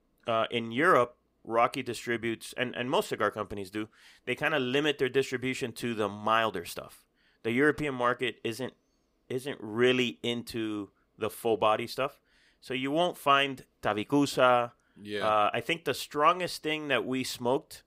uh, in Europe, Rocky distributes, and, and most cigar companies do. They kind of limit their distribution to the milder stuff. The European market isn't isn't really into the full body stuff, so you won't find tavikusa Yeah, uh, I think the strongest thing that we smoked